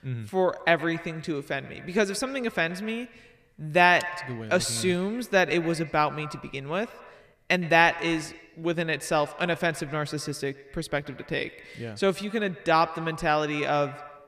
for everything to offend me because if something offends me, that That's a good of assumes it. that it was about me to begin with, and that is within itself an offensive narcissistic perspective to take. Yeah. So if you can adopt the mentality of